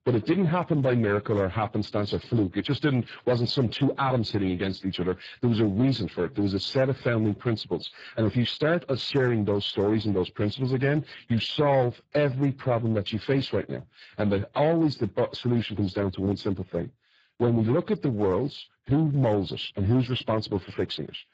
but it didn't happen by miracle or happenstance or fluke it just didn't wasn't some two atoms hitting against each other there was a reason for it there was a set of founding principles and if you start sharing those stories and those principles again you solve every Problem that you face right now, and the always the but solution comes down to one simple thing: when we look at the world, who molds us and who's responsible for fixing it?